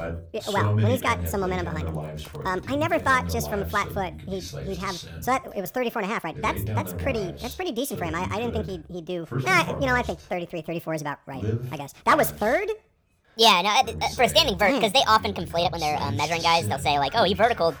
well when he's got some momentum behind him um, i never thought just from a flat foot he he'd have so that it was 34 and a half right that's that's pretty that's pretty decent for him i, I didn't think he'd he'd do nah, you know i think 33 34 is about right i guess that was third yeah no, uh, for a standing vert cuz they often conflate it when they're um, measuring guys they'll say like oh he vertical